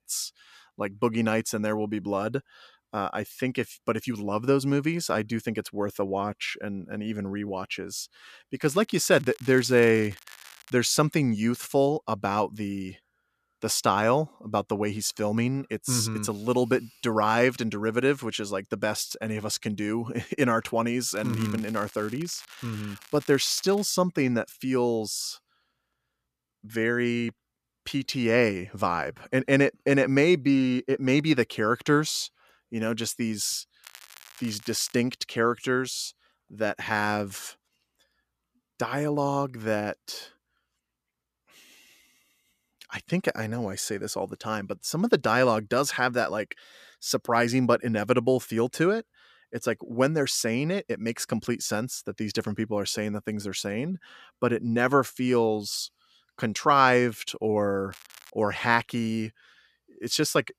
like Boogie Nights and There Will Be Blood. Uh, i think if but if you love those movies, I do think it's worth a watch and and even rewatches because like you said there's a there's something youthful about the the style about the way he's filming it's mm-hmm. it's a little bit derived and derivative, which is like the best any of us can do in our twenties and mm-hmm. even in our thirties. Mm-hmm. but there's still something that feels very PTA vibe and and it and it may be it may be the characters you know just these these distinct characters that have dialogue that i think i know i say this all the time but some of the dialogue does have that like surprising but inevitable feel to it it's like when they're saying it it makes complete sense that these different people are saying the things they're saying but it never feels contrived or or hacky it's just like